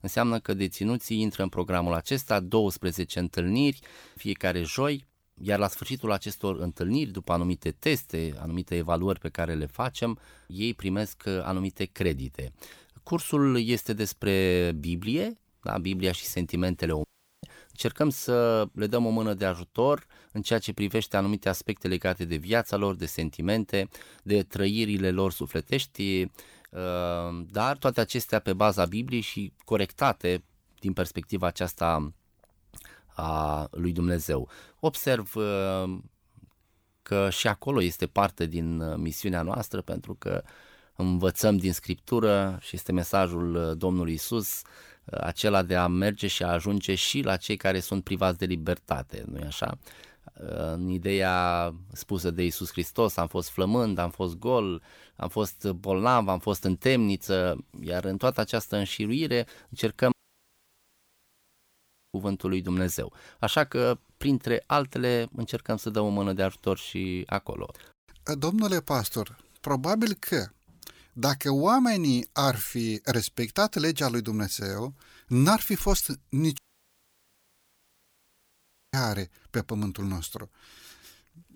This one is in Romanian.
Înseamnă că deținuții intră în programul acesta, 12 întâlniri fiecare joi iar la sfârșitul acestor întâlniri, după anumite teste, anumite evaluări pe care le facem, ei primesc anumite credite. Cursul este despre Biblie, da? Biblia și sentimentele umane. Încercăm să le dăm o mână de ajutor în ceea ce privește anumite aspecte legate de viața lor, de sentimente, de trăirile lor sufletești, dar toate acestea pe baza Bibliei și corectate din perspectiva aceasta a lui Dumnezeu. Observ că și acolo este parte din misiunea noastră pentru că învățăm din scriptură și este mesajul Domnului Isus acela de a merge și a ajunge și la cei care sunt privați de libertate, nu-i așa? În ideea spusă de Isus Hristos, am fost flămând, am fost gol, am fost bolnav, am fost în temniță, iar în toată această înșiruire încercăm cuvântul lui Dumnezeu. Așa că, printre altele, încercăm să dăm o mână de ajutor, și acolo. Domnule pastor, probabil că dacă oamenii ar fi respectat legea lui Dumnezeu, n-ar fi fost niciodată penitenciare pe pământul nostru.